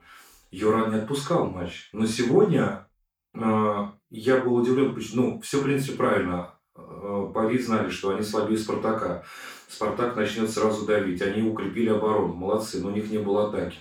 Юран не отпускал матч. Но сегодня я был удивлен, почему... Ну, все, в принципе, правильно. Пари знали, что они слабее Спартака. Спартак начнет сразу давить. Они укрепили оборону. Молодцы, но у них не было атаки.